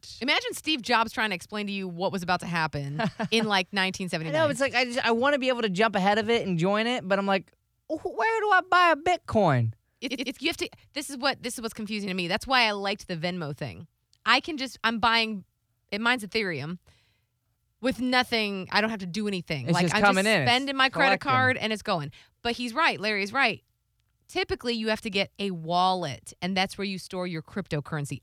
imagine steve jobs trying to explain to you what was about to happen in like 1970 no it's like i, I want to be able to jump ahead of it and join it but i'm like where do i buy a bitcoin it's you have to this is what this is what's confusing to me that's why i liked the venmo thing i can just i'm buying it mines ethereum with nothing, I don't have to do anything. It's like just I'm coming just spending in. my collecting. credit card, and it's going. But he's right, Larry's right. Typically, you have to get a wallet, and that's where you store your cryptocurrency.